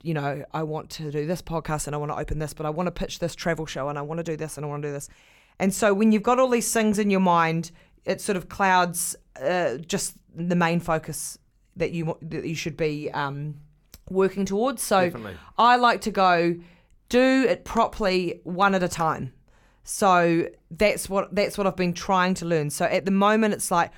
you know, I want to do this podcast and I wanna open this, but I wanna pitch this travel show and I wanna do this and I wanna do this. And so when you've got all these things in your mind, it sort of clouds uh, just the main focus that you that you should be um, working towards. So Definitely. I like to go do it properly one at a time. So that's what that's what I've been trying to learn. So at the moment, it's like